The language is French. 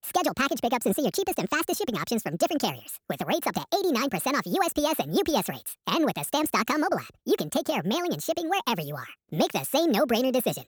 Schedule package pickups and see your cheapest and fastest shipping options from different carriers with rates up to 89% off USPS and UPS rates and with the Stamps.com mobile app. You can take care of mailing and shipping wherever you are. Make the same no brainer decision